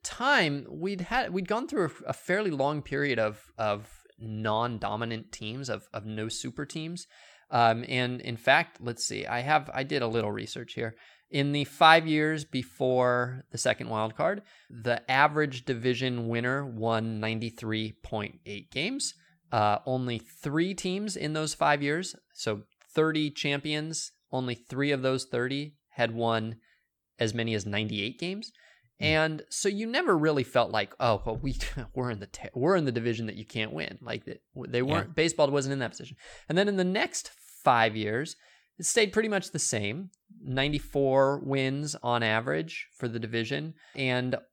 time we'd had we'd gone through a, a fairly long period of, of non-dominant teams, of of no super teams, um, and in fact, let's see, I have I did a little research here. In the five years before the second wild card, the average division winner won ninety three point eight games. Uh, only three teams in those five years. So 30 champions, only three of those 30 had won as many as 98 games. Mm. And so you never really felt like, oh well' we, we're in the t- we're in the division that you can't win. like they, they weren't yeah. baseball wasn't in that position. And then in the next five years, it stayed pretty much the same. 94 wins on average for the division, and